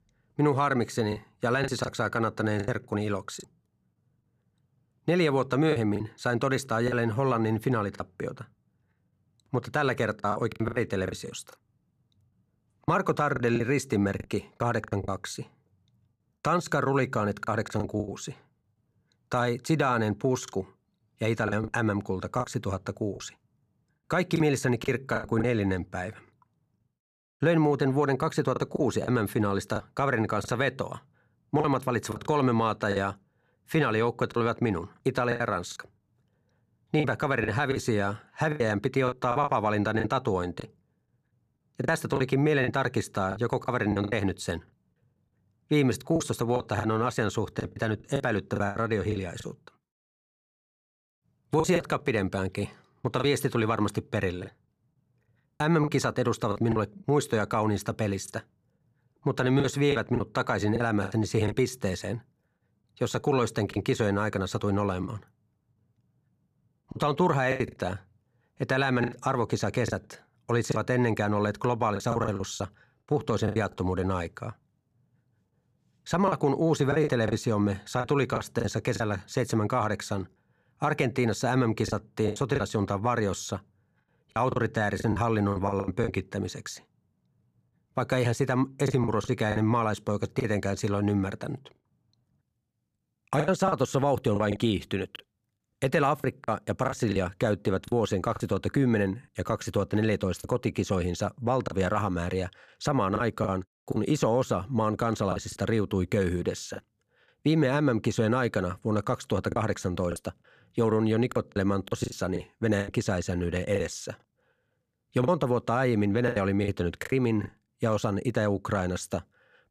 minun harmikseni ja Länsi-Saksaa kannattaneen serkkuni iloksi. Neljä vuotta myöhemmin sain todistaa jälleen Hollannin finaalitappiota, mutta tällä kertaa oikein väritelevisiosta. Marko Tardellin ristimerkki 82, Tanskan rulikaanit 86 tai Zidaneen pusku ja Italian MM-kulta 2006. Kaikki mielessäni kirkkana kuin eilinen päivä. Löin muuten vuoden 2006 MM-finaalista kaverin kanssa vetoa. Molemmat valitsivat kolme maata ja finaalijoukkoet olivat minun, Italia ja Ranska. Niinpä kaverini hävisi ja häviäjän piti ottaa vapavalintainen tatuointi. Ja tästä tulikin mielen tarkistaa, joko kaverini on tehnyt sen. Viimeiset 16 vuotta hän on asian suhteen pitänyt epäilyttävää radiohiljaisuutta. Voisi jatkaa pidempäänkin, mutta viesti tuli varmasti perille. MM-kisat edustavat minulle muistoja kauniista pelistä, mutta ne myös vievät minut takaisin elämässäni siihen pisteeseen, jossa kulloistenkin kisojen aikana satuin olemaan. Mutta on turha esittää, että elämäni arvokisakesät olisivat ennenkään olleet globaalissa urheilussa puhtoisen viattomuuden aikaa. Samalla kun uusi väritelevisiomme sai tulikasteensa kesällä 78, Argentiinassa MM kisattiin sotilasjuntan varjossa ja autoritäärisen hallinnon vallan pönkittämiseksi. Vaikka eihän sitä esimurrosikäinen maalaispoika tietenkään silloin ymmärtänyt. Ajan saatossa vauhti on vain kiihtynyt. Etelä-Afrikka ja Brasilia käyttivät vuosien 2010 ja 2014 kotikisoihinsa valtavia rahamääriä samaan aikaan, kun iso osa maan kansalaisista riutui köyhyydessä. Viime MM-kisojen aikana vuonna 2018 joudun jo nikottelemaan tosissani Venäjän kisäisännyyden edessä. Jo monta vuotta aiemmin Venäjä oli miehittänyt Krimin ja osan Itä-Ukrainasta,